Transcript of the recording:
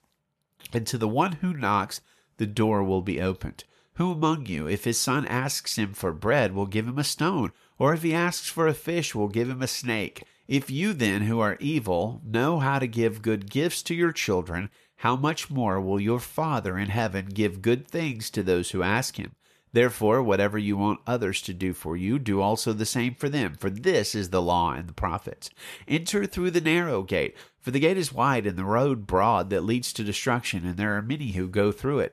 And to the one who knocks, the door will be opened. Who among you, if his son asks him for bread, will give him a stone? Or if he asks for a fish, will give him a snake? If you then, who are evil, know how to give good gifts to your children, how much more will your Father in heaven give good things to those who ask him? Therefore, whatever you want others to do for you, do also the same for them, for this is the law and the prophets. Enter through the narrow gate, for the gate is wide and the road broad that leads to destruction, and there are many who go through it.